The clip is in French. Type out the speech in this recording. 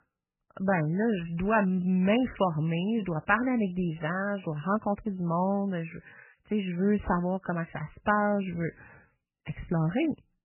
ben là, je dois m'informer, je dois parler avec des gens, je dois rencontrer du monde, je, tu sais, je veux savoir comment que ça se passe, je veux explorer.